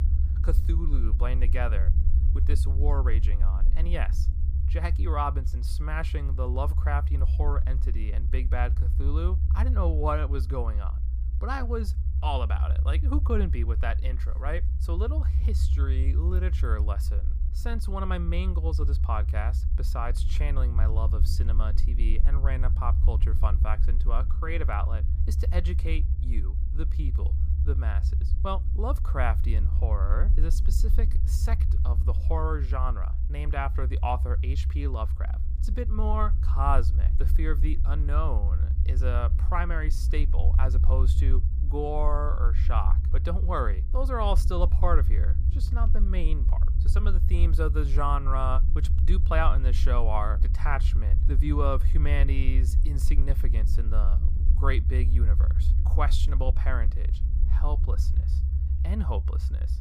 cthulhu playing together with this war raging on and yes jackie robinson smashing the lovecraftian horror entity and big bad cthulhu i didn't know what was going on but i was all about it like who couldn't be with that intro right so a little history literature lesson since one of my main goals of this podcast besides channeling my love of cinema tv and random pop culture fun facts into a creative outlet is to educate you the people the masses well lovecraftian horror is a specific sect of the horror genre named after the author h.p lovecraft it's a bit more cosmic. The fear of the unknown is a primary staple as opposed to gore or shock. But don't worry, those are all still a part of here, just not the main part. So, some of the themes of the genre which do play out in this show are detachment, the view of humanity's insignificance in the great big universe, questionable parentage, helplessness and hopelessness,